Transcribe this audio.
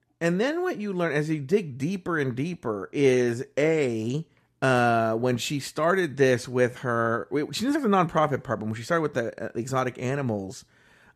And then what you learn as you dig deeper and deeper is a uh, when she started this with her she doesn't have a nonprofit part, but when she started with the exotic animals uh,